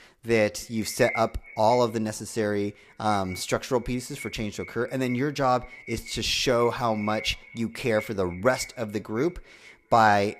that you've set up all of the necessary um, structural pieces for change to occur. And then your job is to show how much you care for the rest of the group by